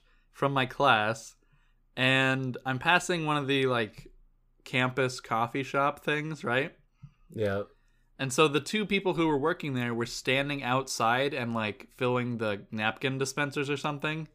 from my class, and I'm passing one of the like campus coffee shop things, right? Yeah and so the two people who were working there were standing outside and like filling the napkin dispensers or something